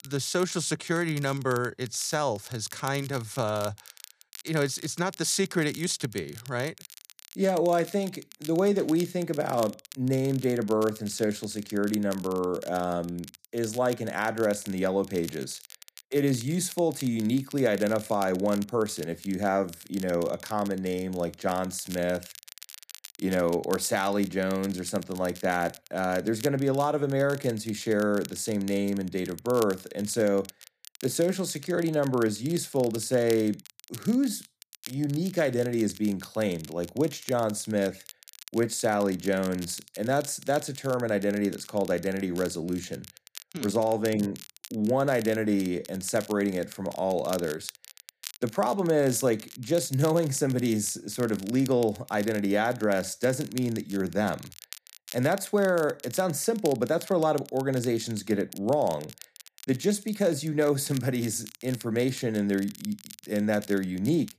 the social security number itself has kind of uh you know it's it's not the secret it used to be, right? yeah, well, I think the way that we think about name, date of birth, and social security number um, is like an address in the yellow pages. It is useful to uniquely identify one person if you have you know a common name like John Smith, you know, or Sally Jones or something like that. Uh, there's going to be a lot of Americans who share the same name and date of birth, and so the social security number is useful to say whose unique identity is being claimed like which John Smith which Sally Jones and that's that's a term in identity that's called identity resolution hmm. resolving one identity and separating it from all others the problem is like just knowing somebody's sort of legal identity address doesn't mean that you're them and that's where it sounds simple but that's where a lot of organizations get it wrong but just because you know somebody's information and they' and that they're unique,